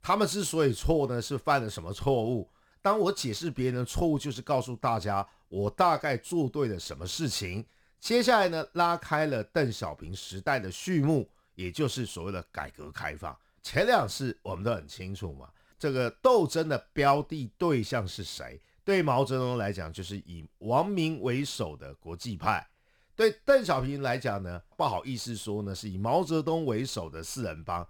他们之所以错呢，是犯了什么错误？当我解释别人的错误，就是告诉大家我大概做对了什么事情。接下来呢，拉开了邓小平时代的序幕，也就是所谓的改革开放。前两次我们都很清楚嘛，这个斗争的标的对象是谁？对毛泽东来讲，就是以王明为首的国际派；对邓小平来讲呢，不好意思说呢，是以毛泽东为首的四人帮